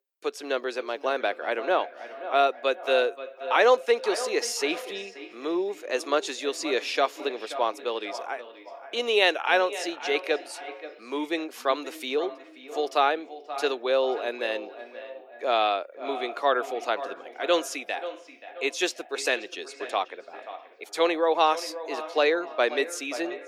put some numbers at Mike linebacker? I don't know. Uh but the I don't think you'll see a safety move as much as you'll see a shuffling of responsibilities. I in the end I don't see Jacob's moving from the field full time to the will and then uh, moving Carter full time to the mic. I don't see that. It's just the percentages we're talking about. If Tony Rojas is a player by midseason,